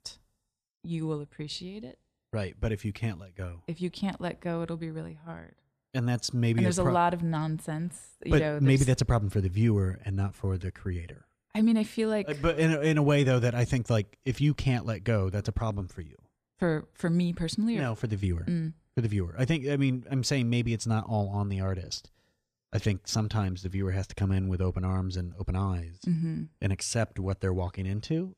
you will appreciate it. Right, but if you can't let go, if you can't let go, it'll be really hard. And that's maybe and there's a, pro- a lot of nonsense. But you know, maybe that's a problem for the viewer and not for the creator. I mean, I feel like, but in a, in a way though, that I think like if you can't let go, that's a problem for you. For for me personally, no, or- for the viewer, mm. for the viewer. I think I mean I'm saying maybe it's not all on the artist. I think sometimes the viewer has to come in with open arms and open eyes mm-hmm. and accept what they're walking into.